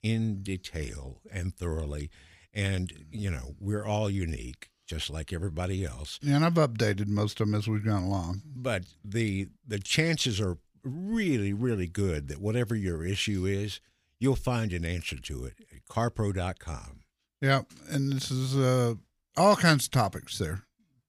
in detail and thoroughly and you know we're all unique just like everybody else yeah, and i've updated most of them as we've gone along but the the chances are really really good that whatever your issue is you'll find an answer to it at carpro.com yeah and this is a. Uh... All kinds of topics there.